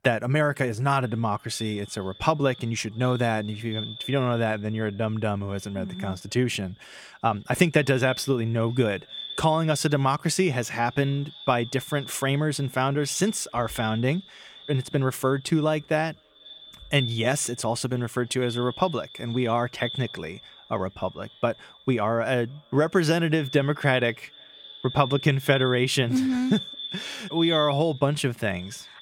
that america is not a democracy it's a republic and you should know that and if you, if you don't know that then you're a dumb-dumb who hasn't read mm-hmm. the constitution um, i think that does absolutely no good calling us a democracy has happened by different framers and founders since our founding and it's been referred to like that and yes it's also been referred to as a republic and we are technically a republic but we are a representative democratic republican federation mm-hmm. we are a whole bunch of things